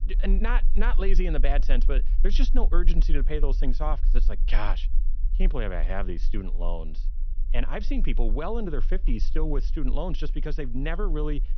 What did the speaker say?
And not not lazy in the bad sense, but there's just no urgency to pay those things off because it's like, gosh, can't believe I have these student loans. And I've seen people well into their fifties still with student loans just because they've never really